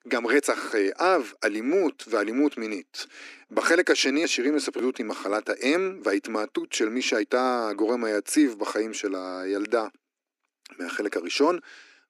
גם רצח אב, אלימות ואלימות מינית. בחלק השני השירים מספרו אותי מחלת האם וההתמעטות של מי שהייתה הגורם היציב בחיים של הילדה מהחלק הראשון,